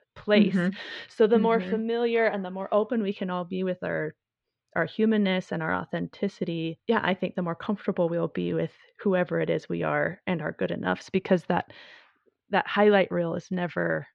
place mm-hmm. so the more mm-hmm. familiar and the more open we can all be with our our humanness and our authenticity. Yeah, I think the more comfortable we will be with whoever it is we are and are good enoughs because that that highlight reel is never